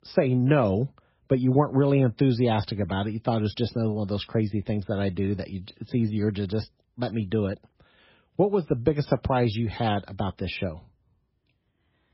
say no, but you weren't really enthusiastic about it. You thought it was just another one of those crazy things that I do that you, it's easier to just let me do it. What was the biggest surprise you had about this show?